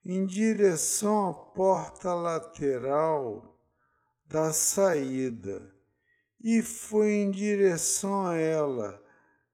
em direção à porta lateral da saída e foi em direção a ela,